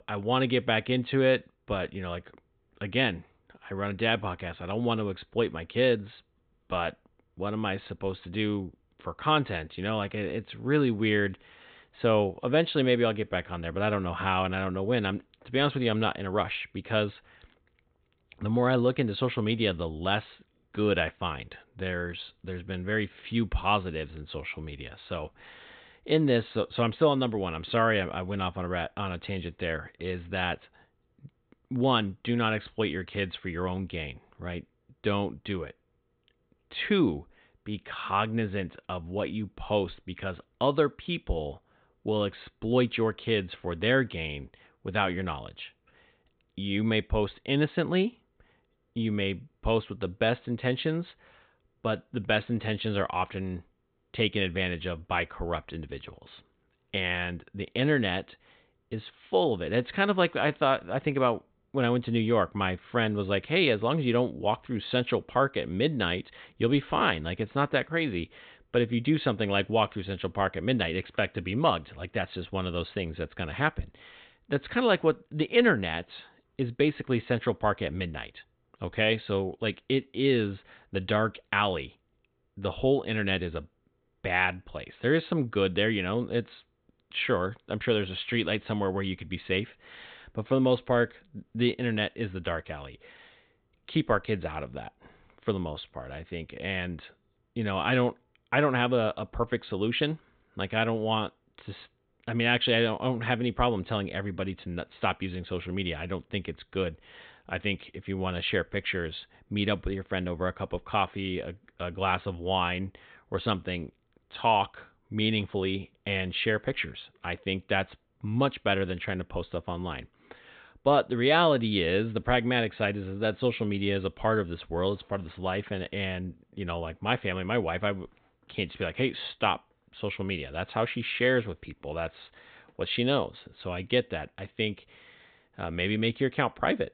I want to get back into it, but you know, like again, I run a dad podcast. I don't want to exploit my kids, but what am I supposed to do for content? You know, like it's really weird. So eventually, maybe I'll get back on there, but I don't know how and I don't know when. I'm to be honest with you, I'm not in a rush because the more I look into social media, the less. Good, I find there's there's been very few positives in social media. So in this, so, so I'm still on number one. I'm sorry, I, I went off on a rat, on a tangent. There is that one: do not exploit your kids for your own gain. Right? Don't do it. Two: be cognizant of what you post because other people will exploit your kids for their gain without your knowledge. You may post innocently. You may post with the best intentions, but the best intentions are often taken advantage of by corrupt individuals. And the internet is full of it. It's kind of like I thought, I think about when I went to New York, my friend was like, hey, as long as you don't walk through Central Park at midnight, you'll be fine. Like, it's not that crazy. But if you do something like walk through Central Park at midnight, expect to be mugged. Like, that's just one of those things that's going to happen. That's kind of like what the internet is basically, Central Park at midnight okay so like it is the dark alley the whole internet is a bad place there is some good there you know it's sure i'm sure there's a street light somewhere where you could be safe but for the most part the internet is the dark alley keep our kids out of that for the most part i think and you know i don't i don't have a, a perfect solution like i don't want to st- I mean, actually, I don't, I don't have any problem telling everybody to not, stop using social media. I don't think it's good. I think if you want to share pictures, meet up with your friend over a cup of coffee, a, a glass of wine, or something, talk meaningfully and share pictures. I think that's much better than trying to post stuff online. But the reality is, the pragmatic side is that social media is a part of this world, it's part of this life. And, and, you know, like my family, my wife, I can't just be like, hey, stop. Social media. That's how she shares with people. That's what she knows. So I get that. I think uh, maybe make your account